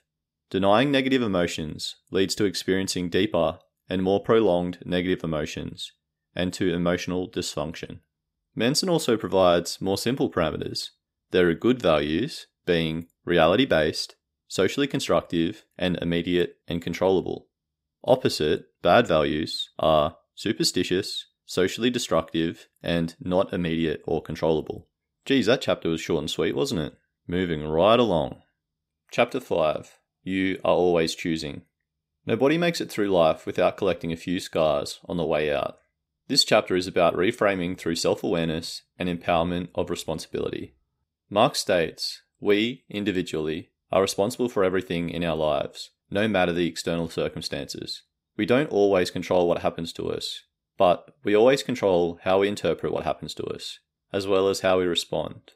Denying negative emotions leads to experiencing deeper and more prolonged negative emotions. And to emotional dysfunction. Manson also provides more simple parameters. There are good values being reality based, socially constructive, and immediate and controllable. Opposite bad values are superstitious, socially destructive, and not immediate or controllable. Geez, that chapter was short and sweet, wasn't it? Moving right along. Chapter 5 You Are Always Choosing. Nobody makes it through life without collecting a few scars on the way out. This chapter is about reframing through self awareness and empowerment of responsibility. Marx states We, individually, are responsible for everything in our lives, no matter the external circumstances. We don't always control what happens to us, but we always control how we interpret what happens to us, as well as how we respond.